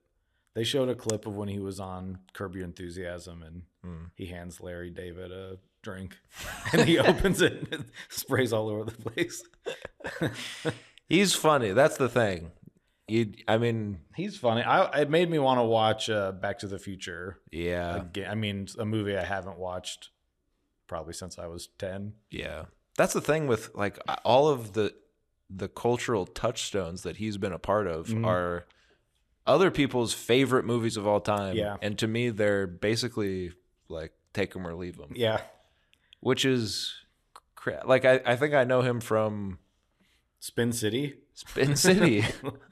They showed a clip of when he was on Curb Your Enthusiasm, and mm. he hands Larry David a drink, and he opens it and it sprays all over the place. he's funny. That's the thing. You'd, I mean, he's funny. I, it made me want to watch uh, Back to the Future. Yeah, Again, I mean, a movie I haven't watched probably since I was ten. Yeah, that's the thing with like all of the the cultural touchstones that he's been a part of mm-hmm. are other people's favorite movies of all time. Yeah, and to me, they're basically like take them or leave them. Yeah, which is like I, I think I know him from. Spin City. Spin City.